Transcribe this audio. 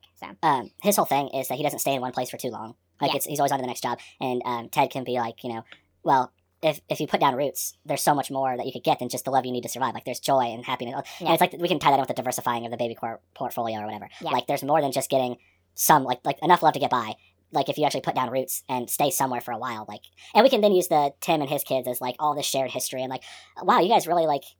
so um, his whole thing is that he doesn't stay in one place for too long, like yeah. it's he's always on to the next job. And um, Ted can be like, you know, well, if if you put down roots, there's so much more that you could get than just the love you need to survive. Like there's joy and happiness, yeah. and it's like we can tie that in with the diversifying of the baby core portfolio or whatever. Yeah. Like there's more than just getting some like like enough love to get by. Like if you actually put down roots and stay somewhere for a while, like. And we can then use the Tim and his kids as like all this shared history and like, wow, you guys really like